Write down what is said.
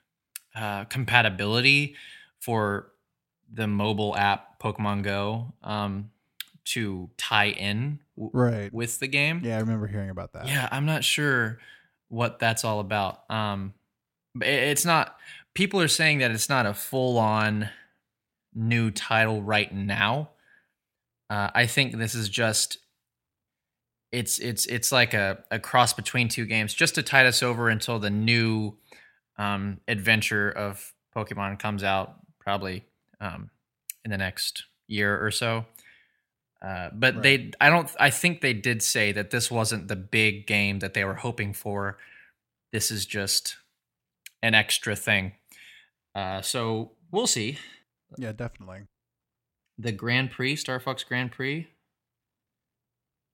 uh, compatibility for the mobile app pokemon go um, to tie in w- right with the game yeah i remember hearing about that yeah i'm not sure what that's all about um, it's not people are saying that it's not a full-on new title right now uh, i think this is just it's it's it's like a, a cross between two games, just to tide us over until the new um, adventure of Pokemon comes out, probably um, in the next year or so. Uh, but right. they, I don't, I think they did say that this wasn't the big game that they were hoping for. This is just an extra thing. Uh, so we'll see. Yeah, definitely. The Grand Prix, Star Fox Grand Prix.